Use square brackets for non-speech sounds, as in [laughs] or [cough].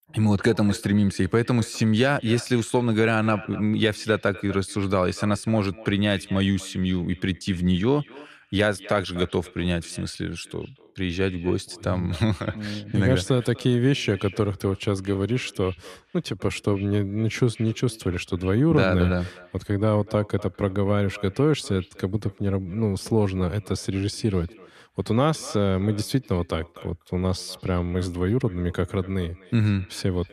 и мы вот к этому стремимся. И поэтому семья, если, условно говоря, она, я всегда так и рассуждал, если она сможет принять мою семью и прийти в нее, я также готов принять, в смысле, что Приезжать в гости там. Mm-hmm. [laughs] Мне кажется, такие вещи, о которых ты вот сейчас говоришь, что Ну, типа, что не, не чувствовали, что двоюродные. Да, да, да. Вот когда вот так это проговариваешь, готовишься, это как будто бы не ну, сложно это срежиссировать. Вот у нас, мы действительно вот так. Вот у нас прям мы с двоюродными, как родные. Mm-hmm. Все вот,